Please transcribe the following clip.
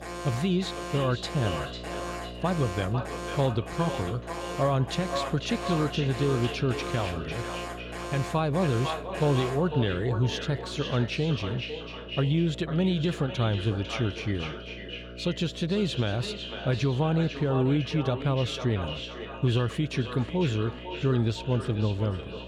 Of these, there are ten. Five of them, called the proper, are on texts particular to the day of the church calendar, and five others, called the ordinary, whose texts are unchanging, are used at many different times of the church year, such as today's Mass by Giovanni Pierluigi da Palestrina, who's our featured composer during this month of November.